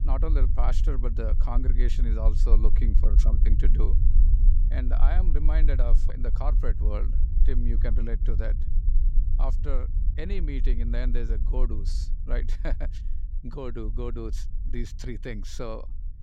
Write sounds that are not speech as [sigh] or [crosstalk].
Not only the pastor, but the congregation is also looking for something to do. And I am reminded of in the corporate world, Tim, you can relate to that. After any meeting, and then there's a go do's, right? [laughs] go do, go do these three things. So